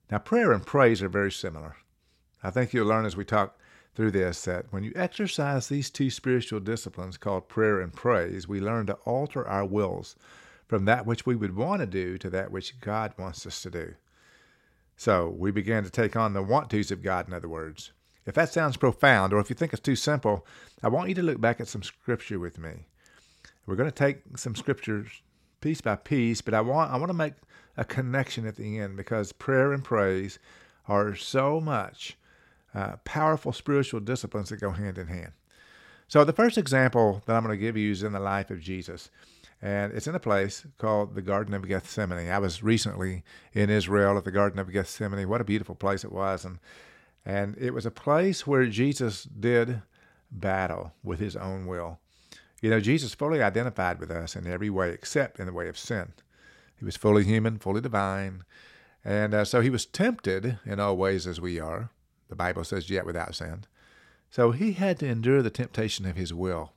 Now, prayer and praise are very similar. I think you'll learn as we talk through this that when you exercise these two spiritual disciplines called prayer and praise, we learn to alter our wills from that which we would want to do to that which God wants us to do. So we begin to take on the want-to's of God. In other words. If that sounds profound, or if you think it's too simple, I want you to look back at some scripture with me. We're going to take some scriptures piece by piece, but I want I want to make a connection at the end because prayer and praise are so much uh, powerful spiritual disciplines that go hand in hand. So the first example that I'm going to give you is in the life of Jesus, and it's in a place called the Garden of Gethsemane. I was recently in Israel at the Garden of Gethsemane. What a beautiful place it was, and and it was a place where Jesus did battle with his own will. You know, Jesus fully identified with us in every way except in the way of sin. He was fully human, fully divine. And uh, so he was tempted in all ways as we are. The Bible says, yet without sin. So he had to endure the temptation of his will.